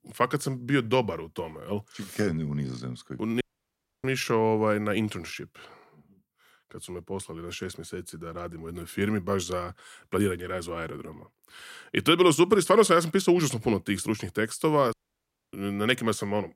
fakat sam bio dobar u tome. Jel? Kaj je u Nizozemskoj? U Nizozemskoj sam išao ovaj, na internship. Kad su me poslali na šest mjeseci da radim u jednoj firmi baš za planiranje razvoja aerodroma. I to je bilo super i stvarno sam, ja sam pisao užasno puno tih stručnih tekstova. Na nekima sam ono,